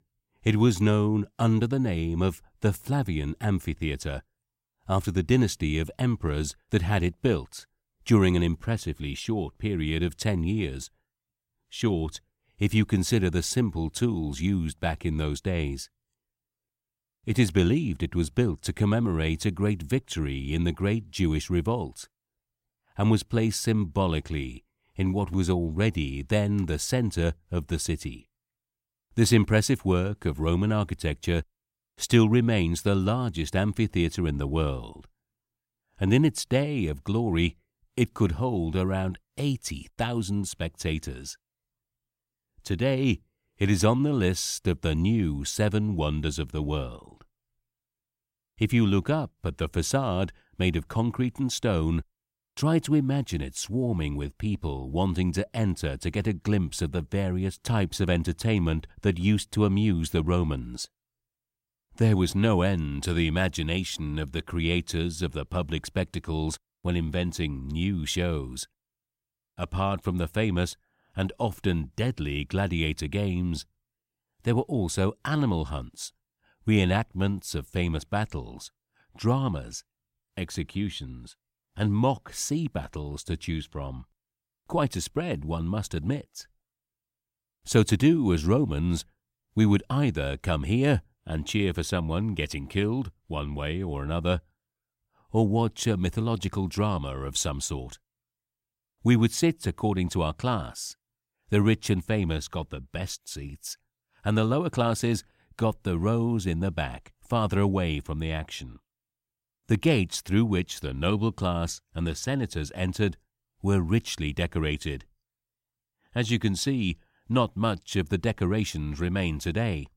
it was known under the name of the Flavian Amphitheater, after the dynasty of emperors that had it built. During an impressively short period of ten years, short if you consider the simple tools used back in those days. It is believed it was built to commemorate a great victory in the great Jewish revolt and was placed symbolically in what was already then the centre of the city. This impressive work of Roman architecture still remains the largest amphitheatre in the world and in its day of glory. It could hold around 80,000 spectators. Today, it is on the list of the new Seven Wonders of the World. If you look up at the facade, made of concrete and stone, try to imagine it swarming with people wanting to enter to get a glimpse of the various types of entertainment that used to amuse the Romans. There was no end to the imagination of the creators of the public spectacles. When inventing new shows. Apart from the famous and often deadly gladiator games, there were also animal hunts, reenactments of famous battles, dramas, executions, and mock sea battles to choose from, quite a spread, one must admit. So, to do as Romans, we would either come here and cheer for someone getting killed, one way or another. Or watch a mythological drama of some sort. We would sit according to our class. The rich and famous got the best seats, and the lower classes got the rows in the back, farther away from the action. The gates through which the noble class and the senators entered were richly decorated. As you can see, not much of the decorations remain today.